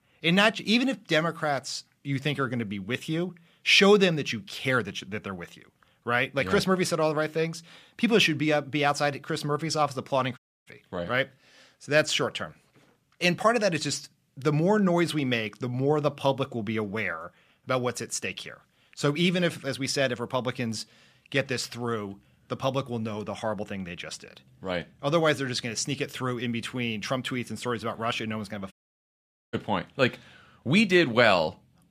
And not even if Democrats you think are going to be with you, show them that you care that, you, that they're with you. Right? Like right. Chris Murphy said all the right things. People should be, be outside at Chris Murphy's office applauding Chris Murphy. Right. Right. So that's short term, and part of that is just the more noise we make, the more the public will be aware about what's at stake here. So even if, as we said, if Republicans get this through, the public will know the horrible thing they just did. Right. Otherwise, they're just going to sneak it through in between Trump tweets and stories about Russia. No one's going to have good point. Like we did well